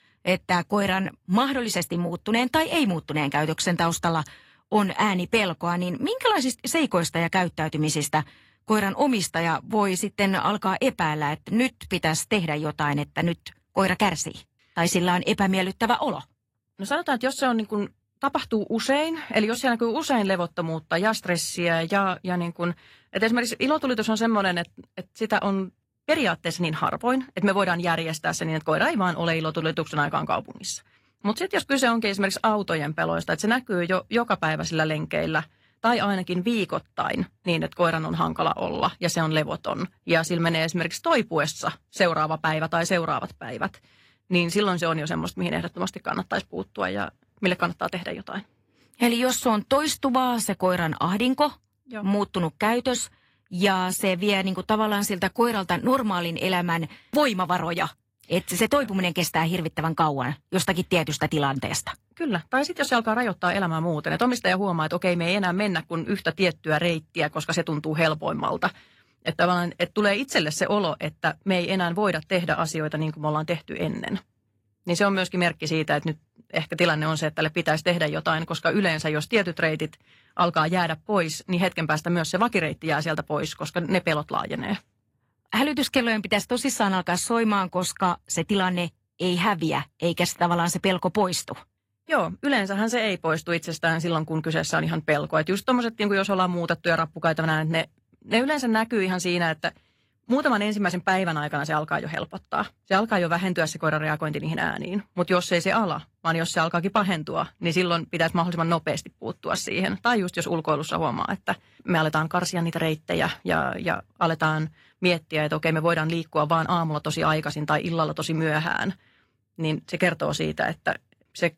että koiran mahdollisesti muuttuneen tai ei muuttuneen käytöksen taustalla on ääni pelkoa. Niin minkälaisista seikoista ja käyttäytymisistä koiran omistaja voi sitten alkaa epäillä, että nyt pitäisi tehdä jotain, että nyt koira kärsii? Tai sillä on epämiellyttävä olo? No sanotaan, että jos se on niin kuin... Tapahtuu usein, eli jos siellä näkyy usein levottomuutta ja stressiä ja, ja niin kuin, että esimerkiksi ilotulitus on semmoinen, että, että sitä on periaatteessa niin harvoin, että me voidaan järjestää se niin, että koira ei vaan ole ilotulituksen aikaan kaupungissa. Mutta sitten jos kyse onkin esimerkiksi autojen peloista, että se näkyy jo joka päivä sillä lenkeillä tai ainakin viikoittain niin, että koiran on hankala olla ja se on levoton ja sillä menee esimerkiksi toipuessa seuraava päivä tai seuraavat päivät, niin silloin se on jo semmoista, mihin ehdottomasti kannattaisi puuttua ja mille kannattaa tehdä jotain. Eli jos se on toistuvaa, se koiran ahdinko, Joo. muuttunut käytös, ja se vie niin kuin tavallaan siltä koiralta normaalin elämän voimavaroja, että se, se toipuminen kestää hirvittävän kauan jostakin tietystä tilanteesta. Kyllä, tai sitten jos se alkaa rajoittaa elämää muuten, että omistaja huomaa, että okei, me ei enää mennä kuin yhtä tiettyä reittiä, koska se tuntuu helpoimmalta. Että, että tulee itselle se olo, että me ei enää voida tehdä asioita niin kuin me ollaan tehty ennen. Niin se on myöskin merkki siitä, että nyt Ehkä tilanne on se, että tälle pitäisi tehdä jotain, koska yleensä jos tietyt reitit alkaa jäädä pois, niin hetken päästä myös se vakireitti jää sieltä pois, koska ne pelot laajenee. Hälytyskellojen pitäisi tosissaan alkaa soimaan, koska se tilanne ei häviä, eikä se tavallaan se pelko poistu. Joo, yleensähän se ei poistu itsestään silloin, kun kyseessä on ihan pelko. Että just tuommoiset, niin jos ollaan muutettuja rappukaitoina, ne, ne yleensä näkyy ihan siinä, että... Muutaman ensimmäisen päivän aikana se alkaa jo helpottaa. Se alkaa jo vähentyä se koiran reagointi niihin ääniin. Mutta jos ei se ala, vaan jos se alkaakin pahentua, niin silloin pitäisi mahdollisimman nopeasti puuttua siihen. Tai just jos ulkoilussa huomaa, että me aletaan karsia niitä reittejä ja, ja aletaan miettiä, että okei me voidaan liikkua vaan aamulla tosi aikaisin tai illalla tosi myöhään. Niin se kertoo siitä, että se